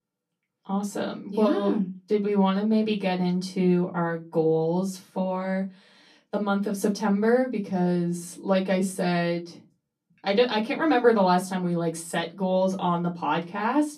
Awesome. Yeah. Well, did we want to maybe get into our goals for the month of September because like I said, I don't I can't remember the last time we like set goals on the podcast,